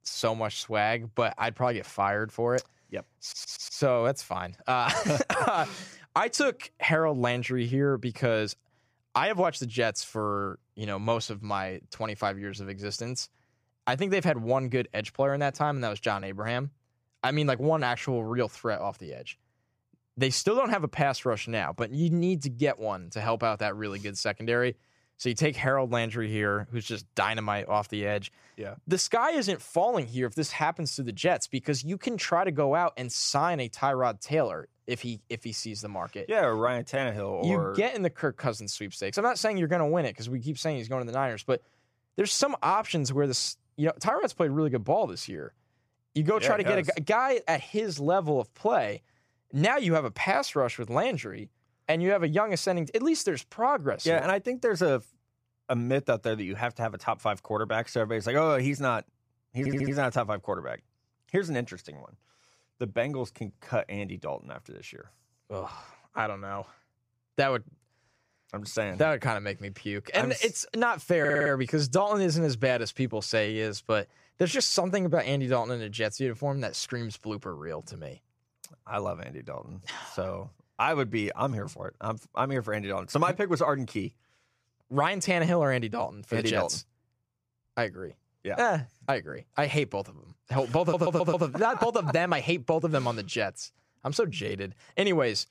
so much swag, but I'd probably get fired for it. Yep. So that's fine. Uh, I took Harold Landry here because I have watched the Jets for, you know, most of my 25 years of existence. I think they've had one good edge player in that time, and that was John Abraham. I mean, like one actual real threat off the edge. They still don't have a pass rush now, but you need to get one to help out that really good secondary. So you take Harold Landry here, who's just dynamite off the edge. Yeah, the sky isn't falling here if this happens to the Jets because you can try to go out and sign a Tyrod Taylor if he if he sees the market. Yeah, or Ryan Tannehill. Or- you get in the Kirk Cousins sweepstakes. I'm not saying you're going to win it because we keep saying he's going to the Niners, but there's some options where this you know Tyrod's played really good ball this year. You go yeah, try to has. get a, a guy at his level of play. Now you have a pass rush with Landry. And you have a young ascending. At least there's progress. Yeah, here. and I think there's a, a myth out there that you have to have a top five quarterback. So everybody's like, oh, he's not, he's not a top five quarterback. Here's an interesting one: the Bengals can cut Andy Dalton after this year. Oh, I don't know. That would, I'm just saying that would kind of make me puke. And I'm, it's not fair because Dalton isn't as bad as people say he is. But there's just something about Andy Dalton in a Jets uniform that screams blooper real to me. I love Andy Dalton, so. I would be. I'm here for it. I'm, I'm here for Andy Dalton. So my pick was Arden Key, Ryan Tannehill or Andy Dalton for Andy the Jets. Dalton. I agree. Yeah, eh, I agree. I hate both of them. Both of not both of them. I hate both of them on the Jets. I'm so jaded. Anyways,